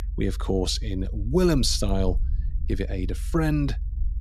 we of course in Willem's style give it a a friend